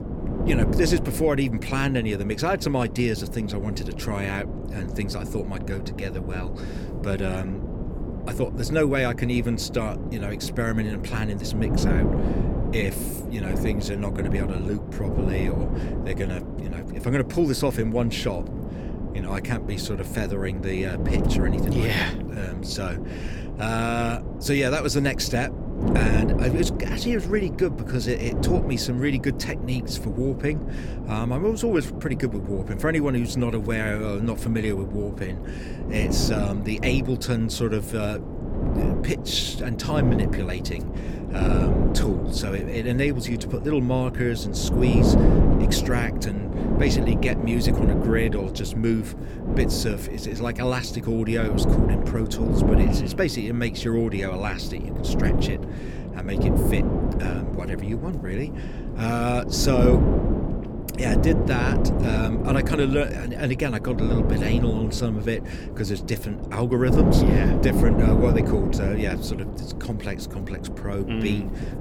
you know, this is before I'd even planned any of the mix. I had some ideas of things I wanted to try out and things I thought might go together well. But um I thought there's no way I can even start, you know, experimenting and planning this mix out if, you know, things are not going to be able to loop properly or they're going to, you know, if I'm going to pull this off in one shot, you know, I can't be sort of feathering the uh, pitch or anything yeah. like that. Um, so, uh, so, yeah, that was the next step. And it was, actually, it was really good because it, it taught me some really good techniques for warping. Um, I was always pretty good with warping. For anyone who's not aware or not familiar with warping, it's um, the Ableton sort of uh, pitch and time manipulating um, tool. So it, it enables you to put little markers and squeeze, extract, and basically get music on a grid or just move bits of it's, it's like elastic audio it was called in pro tools but it's mm. it's basically it makes your audio elastic you can stretch it and make it fit um whatever you want really uh, so yeah i did that um, and i kind of learned and again i got a little bit anal on some of it because there's different algorithms yeah different uh, what are they called uh, yeah sort of it's complex complex probe mm. beat